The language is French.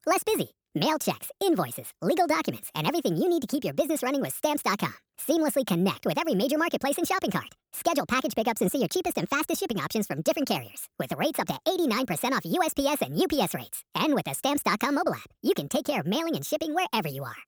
less busy. Mail checks, invoices, legal documents, and everything you need to keep your business running with Stamps.com seamlessly connect with every major marketplace and shopping cart. Schedule package pickups and see your cheapest and fastest shipping options from different carriers, with rates up to 89% off USPS and UPS rates. And with the Stamps.com mobile app, you can take care of mailing and shipping wherever you are.